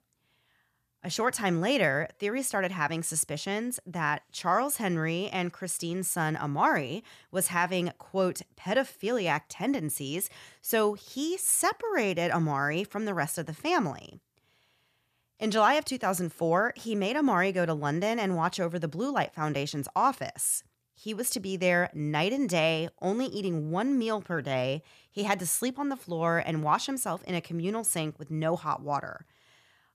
A short time later, theories started having suspicions that Charles Henry and Christine's son Amari was having, quote, pedophiliac tendencies, so he separated Amari from the rest of the family. In July of 2004, he made Amari go to London and watch over the Blue Light Foundation's office. He was to be there night and day, only eating one meal per day. He had to sleep on the floor and wash himself in a communal sink with no hot water.